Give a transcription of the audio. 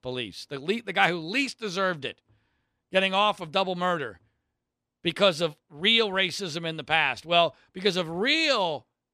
police, the le- the guy who least deserved it, getting off of double murder because of real racism in the past. Well, because of real